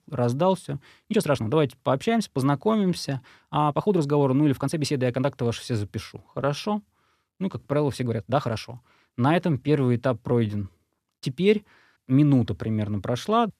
раздал все. Ничего страшного, давайте пообщаемся, познакомимся, а по ходу разговора, ну или в конце беседы я контакты ваши все запишу. Хорошо? Ну, как правило, все говорят, да, хорошо. На этом первый этап пройден. Теперь минута примерно прошла.